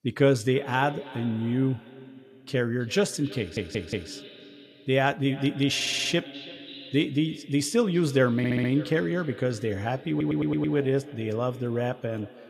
because they add a new carrier just in case they add they, they, they ship they, they, they still use their main carrier because they're happy with it they love the rep and